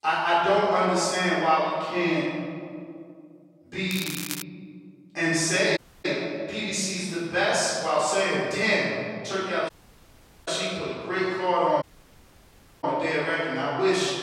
I, I don't understand why we can't be and say PBC's the best while saying, damn, Turkey Alasheik put a great card on with Day of Reckoning. I wish